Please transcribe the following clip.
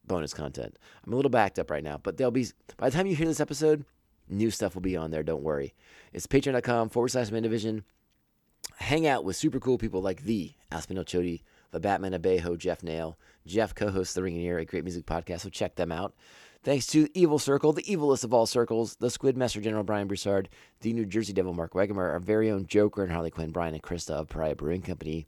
bonus content i'm a little backed up right now but there'll be by the time you hear this episode new stuff will be on there don't worry it's patreon.com forward slash mandavision hang out with super cool people like the aspeno chody the Batman of Jeff Nail. Jeff co-hosts The Ring and Ear, a great music podcast, so check them out. Thanks to Evil Circle, the evilest of all circles. The Squid Master General, Brian Broussard. The New Jersey Devil, Mark Wegemer. Our very own Joker and Harley Quinn, Brian and Krista of Pariah Brewing Company.